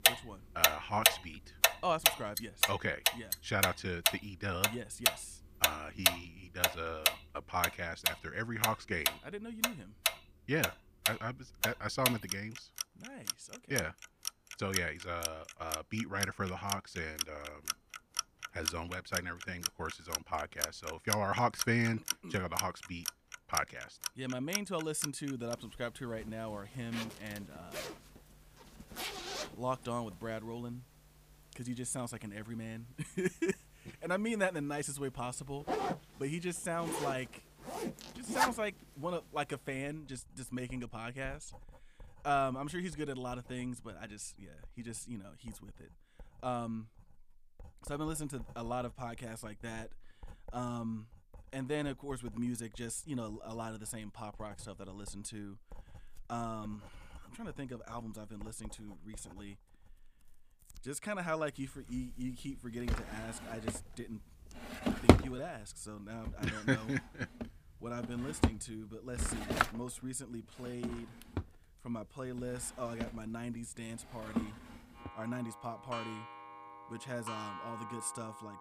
Which one? Uh, Hawks beat. Oh, I subscribe. Yes. Okay. Yeah. Shout out to to E Dub. Yes. Yes. Uh, he he does a, a podcast after every Hawks game. I didn't know you knew him. Yeah, I I, was, that, I saw him at the games. Nice. Okay. Yeah so yeah he's a, a beat writer for the hawks and um, has his own website and everything of course his own podcast so if y'all are a hawks fan, check out the hawks beat podcast yeah my main to i listen to that i'm subscribed to right now are him and uh, locked on with brad roland because he just sounds like an everyman and i mean that in the nicest way possible but he just sounds like just sounds like one of like a fan just just making a podcast um I'm sure he's good at a lot of things but I just yeah he just you know he's with it. Um so I've been listening to a lot of podcasts like that. Um and then of course with music just you know a lot of the same pop rock stuff that I listen to. Um I'm trying to think of albums I've been listening to recently. Just kind of how like you for you keep forgetting to ask I just didn't think you would ask so now I don't know what I've been listening to but let's see most recently played from my playlist, oh, I got my 90s dance party, our 90s pop party, which has um, all the good stuff